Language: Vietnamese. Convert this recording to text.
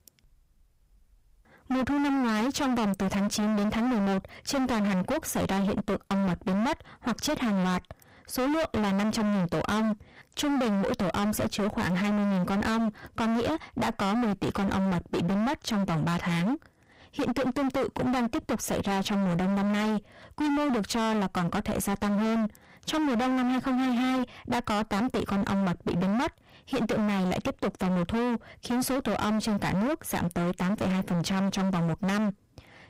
Mùa thu năm ngoái trong vòng từ tháng 9 đến tháng 11, trên toàn Hàn Quốc xảy ra hiện tượng ong mật biến mất hoặc chết hàng loạt, số lượng là 500.000 tổ ong, trung bình mỗi tổ ong sẽ chứa khoảng 20.000 con ong, có nghĩa đã có 10 tỷ con ong mật bị biến mất trong vòng 3 tháng. Hiện tượng tương tự cũng đang tiếp tục xảy ra trong mùa đông năm nay, quy mô được cho là còn có thể gia tăng hơn. Trong mùa đông năm 2022 đã có 8 tỷ con ong mật bị biến mất. Hiện tượng này lại tiếp tục vào mùa thu, khiến số tổ ong trên cả nước giảm tới 8,2% trong vòng một năm.